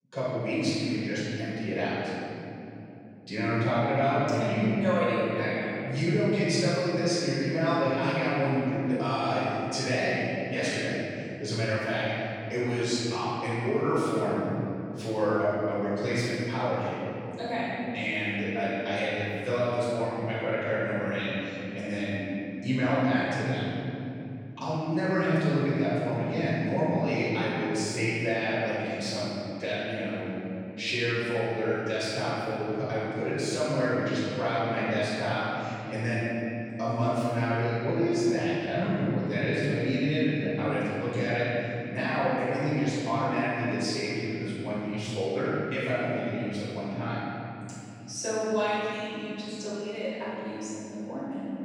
couple weeks you can just empty it out do you know what I'm talking about? When I have you have no idea what you're talking about, you don't get stuff like this in your email. Like I got one uh, today, yesterday. As a matter of fact, it was uh, an order form for a, a replacement power cable. Okay. And I, I had to fill out this form, put my credit card number in, and then email it back to them. I'll never have to look at that form again. Normally, I would save that, like in some debt, you know. Shared folder, desktop folder. I would put it somewhere, it would just crowd my desktop. And then a month from now, I'd be like, what is that? I don't remember what that is. Do I need it? And I would have to look at it. Now everything just automatically gets saved into this one use folder if I'm only going to use it one time. So why can't you just delete it after you've sent the form in?